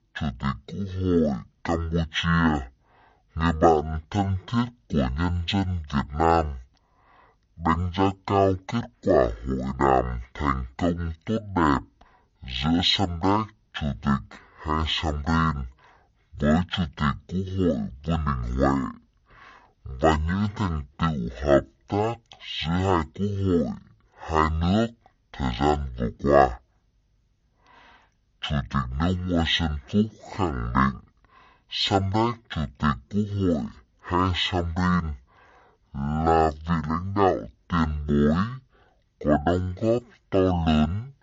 Chủ tịch Quốc hội Campuchia, người bạn thân thiết của nhân dân Việt Nam, đánh giá cao kết quả hội đàm thành công tốt đẹp giữa Samdech Chủ tịch Heng Samrin với Chủ tịch Quốc hội Vương Đình Huệ và những thành tựu hợp tác giữa hai quốc hội hai nước thời gian vừa qua. Chủ tịch nước Nguyễn Xuân Phúc khẳng định, Samdech Chủ tịch Quốc hội Heng Samrin là vị lãnh đạo tiền bối có đóng góp to lớn